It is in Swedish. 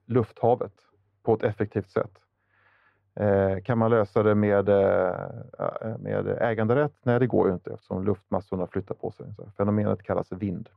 lufthavet på ett effektivt sätt? Kan man lösa det med äganderätt? Nej, det går ju inte eftersom luftmassorna flyttar på sig. Fenomenet kallas vind.